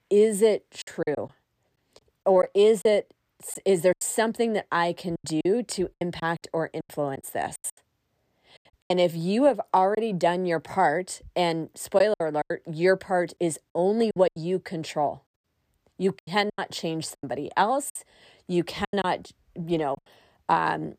is it true? Or is it is there something that I can do to impact or influence this? And if you have already done your part, and spoiler alert, your part is only what you control. You cannot change somebody else. You cannot, you know, um,